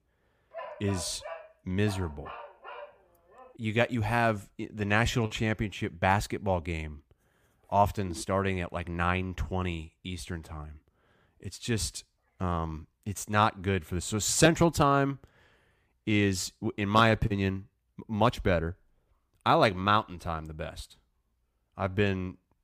is miserable. You got you have the national championship basketball game, often starting at like nine twenty Eastern time. It's just um it's not good for this. So Central time. Is in my opinion much better. I like mountain time the best. I've been,